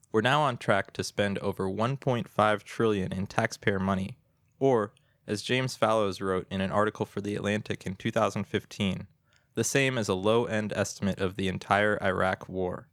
we're now on track to spend over 1.5 trillion in taxpayer money, or as James Fallows wrote in an article for the Atlantic in 2015, the same as a low-end estimate of the entire Iraq war.